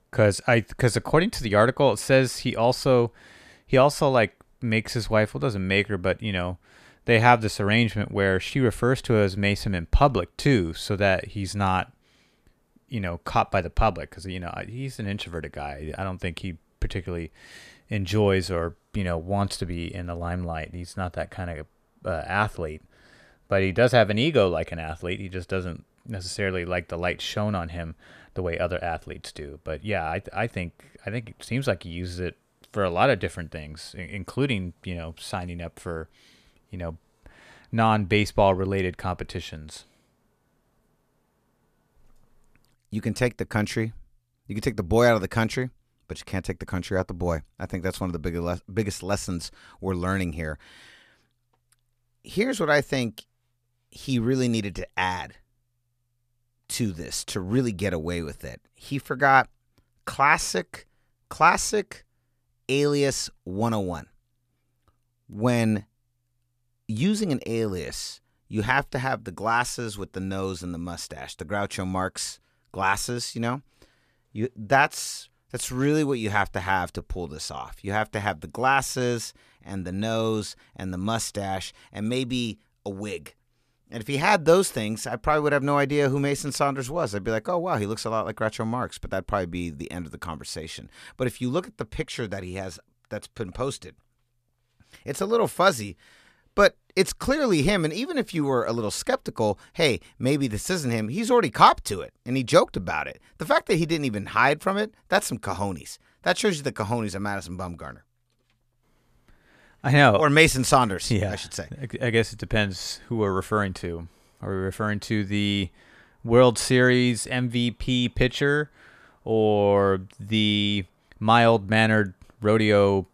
Cause I, cause according to the article, it says he also, he also like makes his wife. Well, doesn't make her, but you know, they have this arrangement where she refers to as Mason in public too, so that he's not, you know, caught by the public. Cause you know he's an introverted guy. I don't think he particularly enjoys or you know wants to be in the limelight. He's not that kind of uh, athlete, but he does have an ego like an athlete. He just doesn't necessarily like the light shown on him the way other athletes do but yeah I, th- I think i think it seems like he uses it for a lot of different things I- including you know signing up for you know non baseball related competitions you can take the country you can take the boy out of the country but you can't take the country out the boy i think that's one of the biggest le- biggest lessons we're learning here here's what i think he really needed to add to this to really get away with it. He forgot classic classic alias 101. When using an alias, you have to have the glasses with the nose and the mustache, the Groucho Marx glasses, you know? You that's that's really what you have to have to pull this off. You have to have the glasses and the nose and the mustache and maybe a wig. And if he had those things, I probably would have no idea who Mason Saunders was. I'd be like, "Oh wow, he looks a lot like Ratcho Marks," but that'd probably be the end of the conversation. But if you look at the picture that he has, that's been posted, it's a little fuzzy, but it's clearly him. And even if you were a little skeptical, hey, maybe this isn't him. He's already copped to it, and he joked about it. The fact that he didn't even hide from it—that's some cojones. That shows you the cojones of Madison Bumgarner. I know, or Mason Saunders, yeah. I should say. I guess it depends who we're referring to. Are we referring to the World Series MVP pitcher, or the mild-mannered rodeo